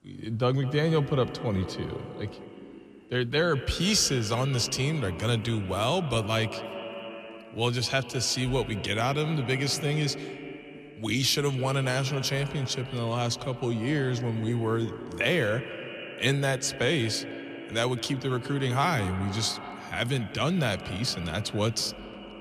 doug mcdaniel put up 22 like there there are pieces on this team that are gonna do well but like we'll just have to see what we get out of them the biggest thing is we should have won a national championship in the last couple of years when we were there in that space and that would keep the recruiting high and we just haven't done that piece and that's what's